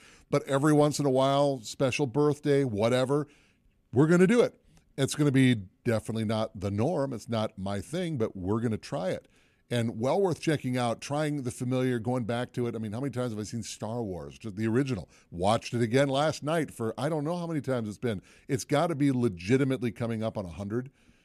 But every once in a while, special birthday, whatever, we're gonna do it. It's gonna be definitely not the norm. It's not my thing, but we're gonna try it and well worth checking out trying the familiar going back to it i mean how many times have i seen star wars just the original watched it again last night for i don't know how many times it's been it's got to be legitimately coming up on a hundred